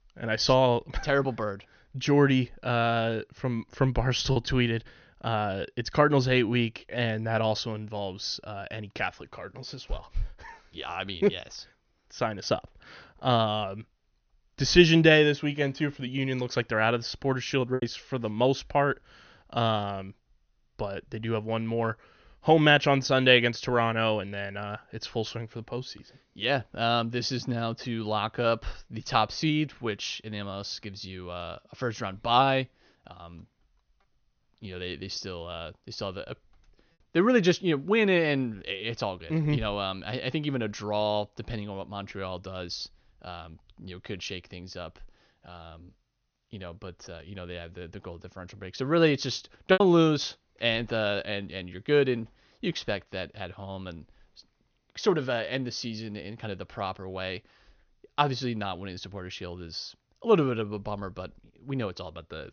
and i saw a terrible bird jordy uh from from barstool tweeted uh it's cardinals hate week and that also involves uh, any catholic cardinals as well yeah i mean yes sign us up um Decision day this weekend, too, for the union. Looks like they're out of the supporter's shield race for the most part. Um, but they do have one more home match on Sunday against Toronto, and then uh, it's full swing for the postseason. Yeah. Um, this is now to lock up the top seed, which in the MLS gives you uh, a first round bye. Um, you know, they, they still uh, they still have a. They really just, you know, win, and it's all good. Mm-hmm. You know, um, I, I think even a draw, depending on what Montreal does, does. Um, you know, could shake things up, um, you know, but uh, you know, they have the, the goal differential break, so really it's just don't lose and uh, and and you're good and you expect that at home and sort of uh, end the season in kind of the proper way. Obviously, not winning the supporter shield is a little bit of a bummer, but we know it's all about the